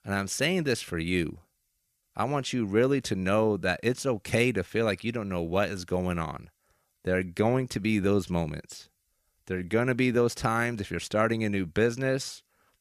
And I'm saying this for you. I want you really to know that it's okay to feel like you don't know what is going on, there are going to be those moments. There are going to be those times if you're starting a new business